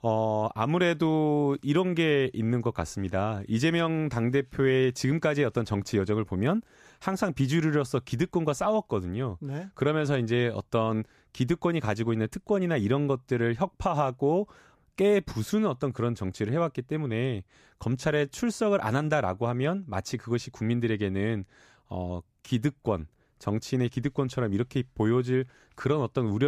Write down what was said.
아무래도 이런 게 있는 것 같습니다. 이재명 당 대표의 지금까지의 어떤 정치 여정을 보면 항상 비주류로서 기득권과 싸웠거든요. 네. 그러면서 이제 어떤 기득권이 가지고 있는 특권이나 이런 것들을 혁파하고 꽤 부수는 어떤 그런 정치를 해왔기 때문에, 검찰에 출석을 안 한다라고 하면, 마치 그것이 국민들에게는, 어, 기득권, 정치인의 기득권처럼 이렇게 보여질 그런 어떤